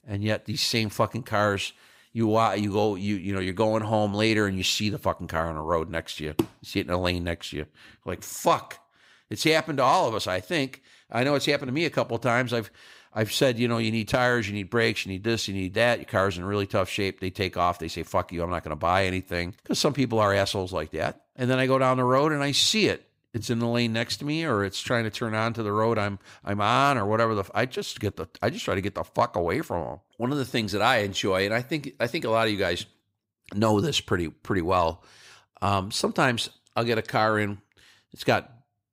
and yet these same fucking cars you, you go you you know you're going home later and you see the fucking car on the road next to you, you see it in a lane next to you like fuck it's happened to all of us i think i know it's happened to me a couple of times i've I've said, you know, you need tires, you need brakes, you need this, you need that. Your car's in really tough shape. They take off. They say, "Fuck you, I'm not going to buy anything," because some people are assholes like that. And then I go down the road and I see it. It's in the lane next to me, or it's trying to turn onto the road I'm I'm on, or whatever. The f- I just get the I just try to get the fuck away from them. One of the things that I enjoy, and I think I think a lot of you guys know this pretty pretty well. Um, sometimes I'll get a car in; it's got